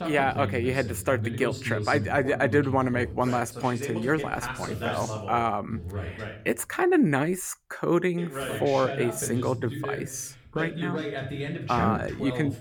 yeah, okay. You had to start the guilt trip. I I, I did want to make one last point to your last point, though. Um, it's kind of nice coding for a single device right now. Uh, mm-hmm. you can